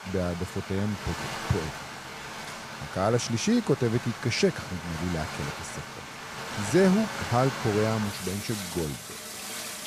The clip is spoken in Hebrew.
בהעדפותיהם פוט... פואטיות. הקהל השלישי כותב את תתקשה, כך נדמה לי, לעכל את הספר. זהו קהל קוראיה המושבעים של גולדברג.